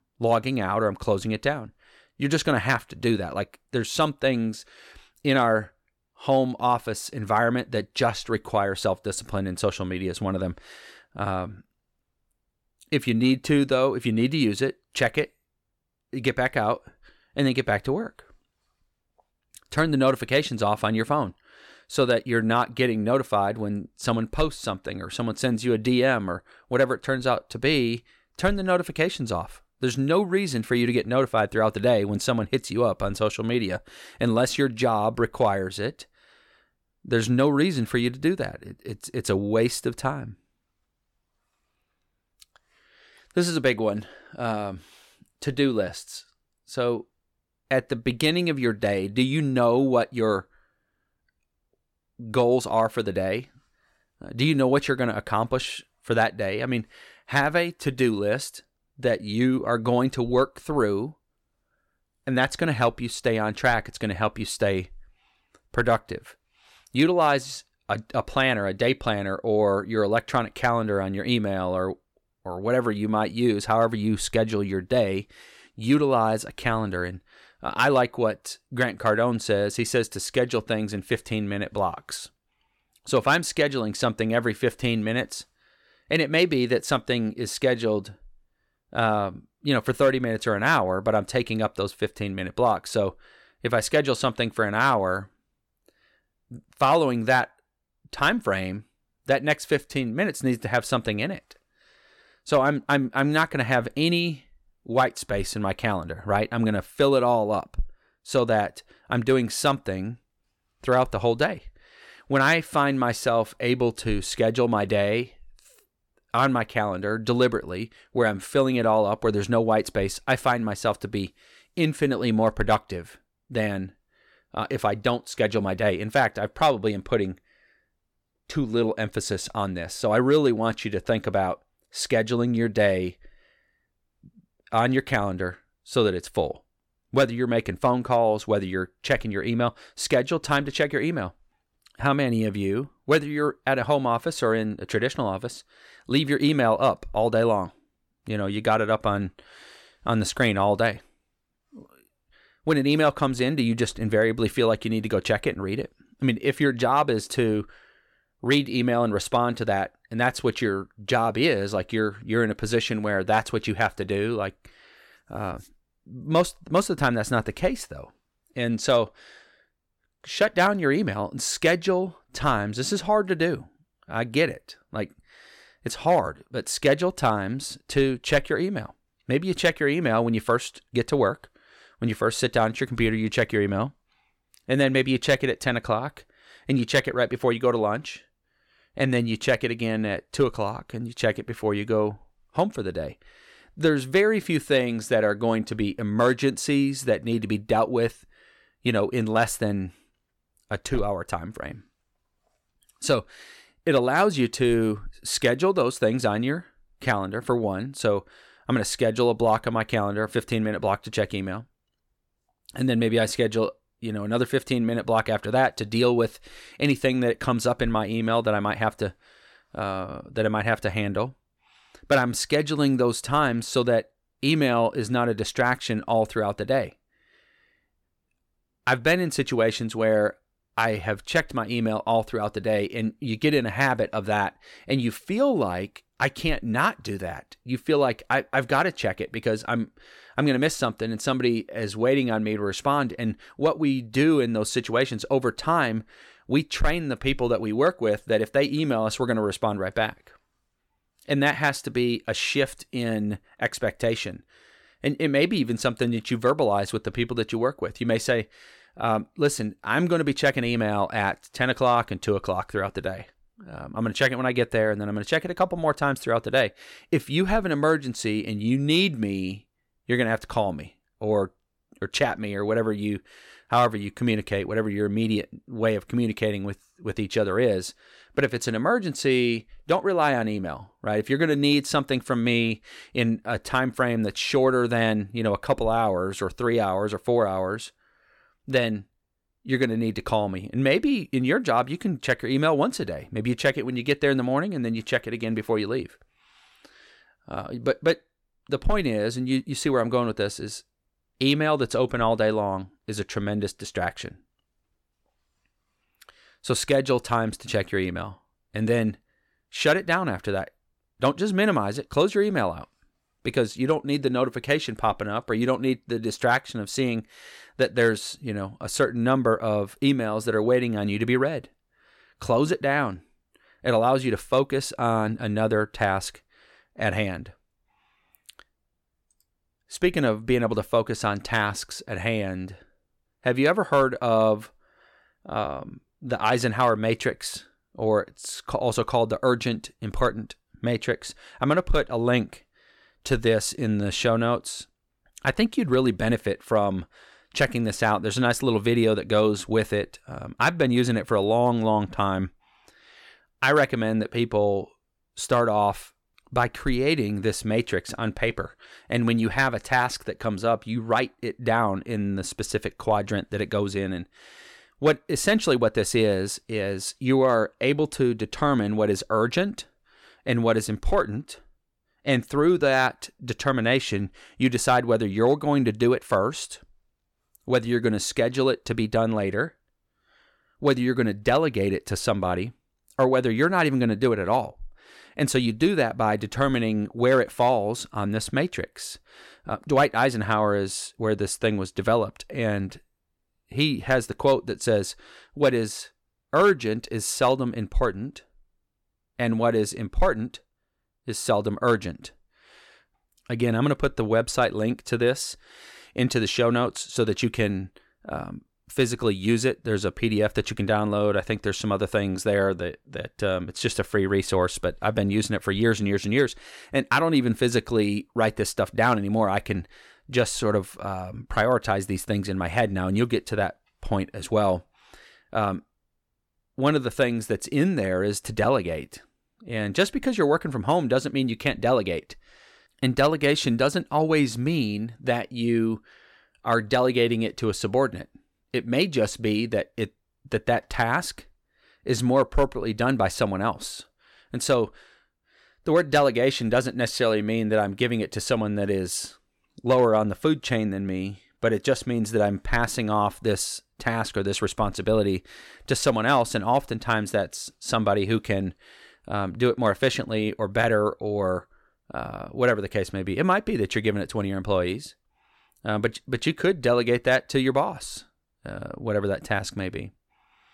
logging out or i'm closing it down you're just going to have to do that like there's some things in our home office environment that just require self-discipline and social media is one of them um, if you need to though if you need to use it check it get back out and then get back to work turn the notifications off on your phone so that you're not getting notified when someone posts something or someone sends you a dm or whatever it turns out to be turn the notifications off there's no reason for you to get notified throughout the day when someone hits you up on social media unless your job requires it there's no reason for you to do that it, it's, it's a waste of time this is a big one uh, to-do lists so at the beginning of your day do you know what your goals are for the day do you know what you're going to accomplish for that day i mean have a to do list that you are going to work through and that's going to help you stay on track it's going to help you stay productive utilize a, a planner a day planner or your electronic calendar on your email or or whatever you might use however you schedule your day utilize a calendar and I like what Grant Cardone says. He says to schedule things in fifteen minute blocks. So if I'm scheduling something every fifteen minutes and it may be that something is scheduled uh, you know for thirty minutes or an hour, but I'm taking up those fifteen minute blocks. So if I schedule something for an hour following that time frame, that next fifteen minutes needs to have something in it. so i'm i'm I'm not going to have any. White space in my calendar, right? I'm going to fill it all up so that I'm doing something throughout the whole day. When I find myself able to schedule my day on my calendar deliberately, where I'm filling it all up where there's no white space, I find myself to be infinitely more productive than uh, if I don't schedule my day. In fact, I probably am putting too little emphasis on this. So I really want you to think about scheduling your day on your calendar so that it's full. Whether you're making phone calls, whether you're checking your email, schedule time to check your email. How many of you, whether you're at a home office or in a traditional office, leave your email up all day long. You know, you got it up on on the screen all day. When an email comes in, do you just invariably feel like you need to go check it and read it? I mean, if your job is to Read email and respond to that, and that's what your job is. Like you're you're in a position where that's what you have to do. Like uh, most most of the time, that's not the case though. And so, shut down your email and schedule times. This is hard to do. I get it. Like it's hard, but schedule times to check your email. Maybe you check your email when you first get to work. When you first sit down at your computer, you check your email, and then maybe you check it at ten o'clock, and you check it right before you go to lunch. And then you check it again at two o'clock and you check it before you go home for the day. There's very few things that are going to be emergencies that need to be dealt with, you know, in less than a two hour time frame. So it allows you to schedule those things on your calendar for one. So I'm going to schedule a block on my calendar, a 15 minute block to check email. And then maybe I schedule. You know, another fifteen-minute block after that to deal with anything that comes up in my email that I might have to uh, that I might have to handle. But I'm scheduling those times so that email is not a distraction all throughout the day. I've been in situations where I have checked my email all throughout the day, and you get in a habit of that, and you feel like. I can't not do that. You feel like I, I've got to check it because I'm, I'm going to miss something and somebody is waiting on me to respond. And what we do in those situations over time, we train the people that we work with that if they email us, we're going to respond right back. And that has to be a shift in expectation. And it may be even something that you verbalize with the people that you work with. You may say, um, listen, I'm going to be checking email at 10 o'clock and 2 o'clock throughout the day. Um, I'm going to check it when I get there and then I'm going to check it a couple more times throughout the day. If you have an emergency and you need me, you're going to have to call me or or chat me or whatever you however you communicate, whatever your immediate way of communicating with with each other is, but if it's an emergency, don't rely on email, right? If you're going to need something from me in a time frame that's shorter than, you know, a couple hours or 3 hours or 4 hours, then you're going to need to call me and maybe in your job you can check your email once a day maybe you check it when you get there in the morning and then you check it again before you leave uh, but, but the point is and you, you see where i'm going with this is email that's open all day long is a tremendous distraction so schedule times to check your email and then shut it down after that don't just minimize it close your email out because you don't need the notification popping up or you don't need the distraction of seeing that there's you know a certain number of emails that are waiting on you to be read, close it down. It allows you to focus on another task at hand. Speaking of being able to focus on tasks at hand, have you ever heard of um, the Eisenhower Matrix, or it's also called the Urgent Important Matrix? I'm gonna put a link to this in the show notes. I think you'd really benefit from checking this out there's a nice little video that goes with it um, i've been using it for a long long time i recommend that people start off by creating this matrix on paper and when you have a task that comes up you write it down in the specific quadrant that it goes in and what essentially what this is is you are able to determine what is urgent and what is important and through that determination you decide whether you're going to do it first whether you're going to schedule it to be done later, whether you're going to delegate it to somebody, or whether you're not even going to do it at all. And so you do that by determining where it falls on this matrix. Uh, Dwight Eisenhower is where this thing was developed, and he has the quote that says, What is urgent is seldom important, and what is important is seldom urgent. Again, I'm going to put the website link to this into the show notes so that you can um, physically use it. There's a PDF that you can download. I think there's some other things there that, that um, it's just a free resource, but I've been using it for years and years and years. And I don't even physically write this stuff down anymore. I can just sort of um, prioritize these things in my head now. And you'll get to that point as well. Um, one of the things that's in there is to delegate. And just because you're working from home doesn't mean you can't delegate. And delegation doesn't always mean that you are delegating it to a subordinate. It may just be that it that that task is more appropriately done by someone else. And so, the word delegation doesn't necessarily mean that I'm giving it to someone that is lower on the food chain than me. But it just means that I'm passing off this task or this responsibility to someone else. And oftentimes, that's somebody who can um, do it more efficiently or better or uh, whatever the case may be, it might be that you're giving it to one of your employees, uh, but, but you could delegate that to your boss, uh, whatever that task may be.